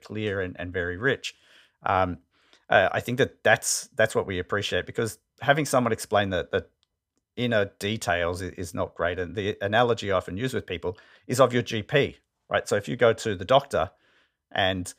clear and, and very rich. Um, uh, I think that that's, that's what we appreciate because having someone explain that, that, inner details is not great and the analogy i often use with people is of your gp right so if you go to the doctor and